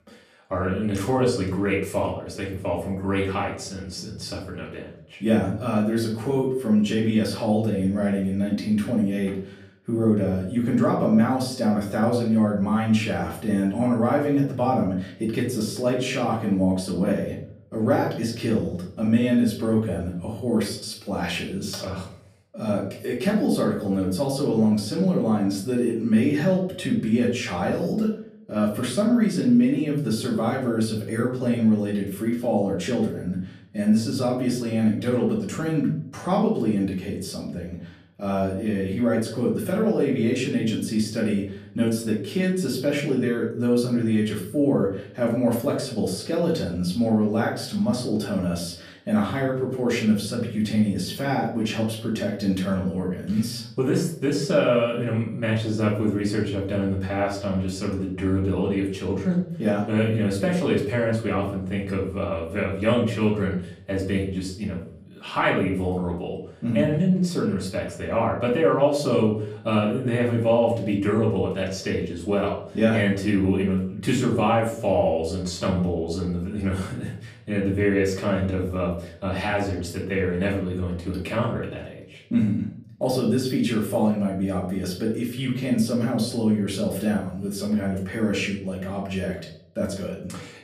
are notoriously great fallers. They can fall from great heights and and suffer no damage. Yeah, uh, there's a quote from J. B. S. Haldane in writing in 1928, who wrote, uh, "You can drop a mouse down a thousand-yard mine shaft, and on arriving at the bottom, it gets a slight shock and walks away. A rat is killed, a man is broken, a horse splashes." Ugh. Uh, Keppel's article notes also along similar lines that it may help to be a child. Uh, for some reason, many of the survivors of airplane-related freefall are children, and this is obviously anecdotal. But the trend probably indicates something. He writes, "Quote the Federal Aviation Agency study notes that kids, especially those under the age of four, have more flexible skeletons, more relaxed muscle tonus, and a higher proportion of subcutaneous fat, which helps protect internal organs." Well, this this uh, you know matches up with research I've done in the past on just sort of the durability of children. Yeah, Uh, you know, especially as parents, we often think of uh, of of young children as being just you know highly vulnerable, Mm -hmm. and in certain respects they are but they are also uh, they have evolved to be durable at that stage as well yeah. and to you know to survive falls and stumbles and the you know, you know the various kind of uh, uh, hazards that they're inevitably going to encounter at that age mm-hmm. also this feature of falling might be obvious but if you can somehow slow yourself down with some kind of parachute like object that's good.